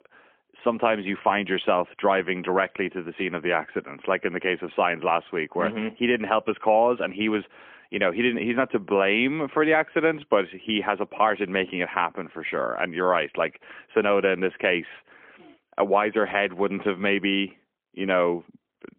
Sometimes you find yourself driving directly to the scene of the accident, like in the case of Signs last week, where mm-hmm. he didn't help his cause, and he was, you know, he didn't. He's not to blame for the accident, but he has a part in making it happen for sure. And you're right, like Sonoda in this case, a wiser head wouldn't have maybe, you know,